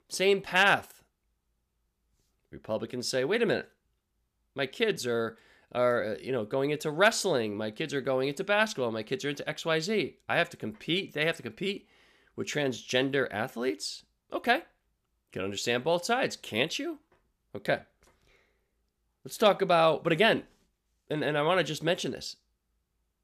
same path Republicans say, wait a minute. My kids are, are you know going into wrestling, my kids are going into basketball, my kids are into XYZ. I have to compete, they have to compete with transgender athletes? Okay. You can understand both sides, can't you? Okay. Let's talk about, but again, and, and I want to just mention this.